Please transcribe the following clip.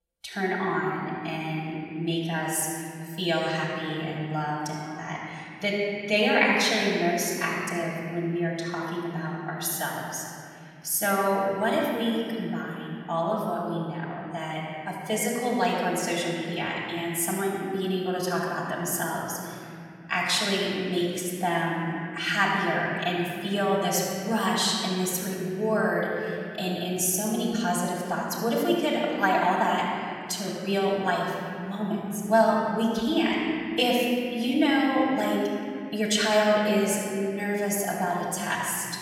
turn on and make us feel happy and loved and all that that they are actually most active when we are talking about ourselves so, what if we combine all of what we know that a physical like on social media and someone being able to talk about themselves actually makes them happier and feel this rush and this reward and in so many positive thoughts? What if we could apply all that to real life moments? Well, we can. If you know, like, your child is nervous about a test.